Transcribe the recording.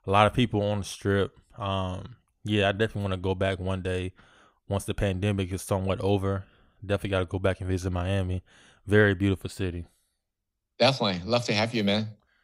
a lot of people on the strip. Um yeah, I definitely want to go back one day, once the pandemic is somewhat over. Definitely got to go back and visit Miami. Very beautiful city. Definitely love to have you, man.